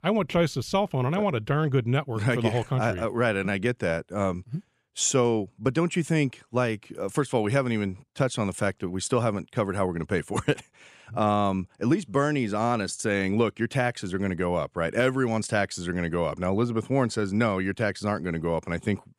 I want choice of cell phone, and I want a darn good network for get, the whole country. I, right, and I get that. Um, mm-hmm. So, but don't you think, like, uh, first of all, we haven't even touched on the fact that we still haven't covered how we're going to pay for it. Um, at least Bernie's honest saying, "Look, your taxes are going to go up." Right, everyone's taxes are going to go up. Now Elizabeth Warren says, "No, your taxes aren't going to go up," and I think,